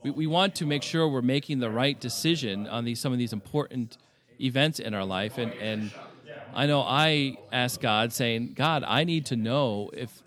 we, we want to make sure we're making the right decision on these some of these important events in our life. And and I know I asked God saying, God, I need to know if